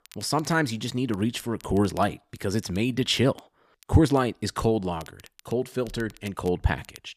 Well, sometimes you just need to reach for a Coors Light because it's made to chill. Coors Light is cold lagered, cold filtered, and cold